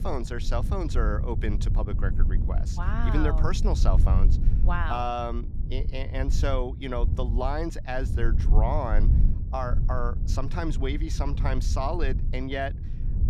phones, their cell phones are open to public record requests, wow. even their personal cell phones. Wow. Um, and, and so you know the lines as they're drawn are are sometimes wavy, sometimes solid, and yet